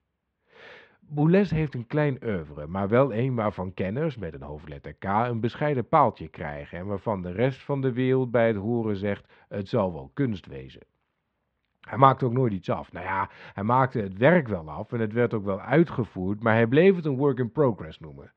Boulez heeft een klein oeuvre, maar wel een waarvan kenners met een hoofdletter K een bescheiden paaltje krijgen en waarvan de rest van de wereld bij het horen zegt, het zal wel kunst wezen. Hij maakte ook nooit iets af. Nou ja, hij maakte het werk wel af en het werd ook wel uitgevoerd, maar hij bleef het een work in progress noemen.